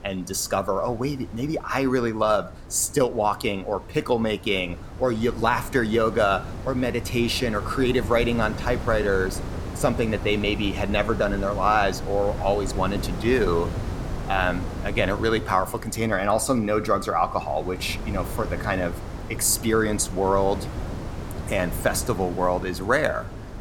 and discover, oh wait, maybe I really love stilt walking or pickle making or y- laughter yoga or meditation or creative writing on typewriters, something that they maybe had never done in their lives or always wanted to do. Um, again, a really powerful container. And also no drugs or alcohol, which you know, for the kind of experience world and festival world is rare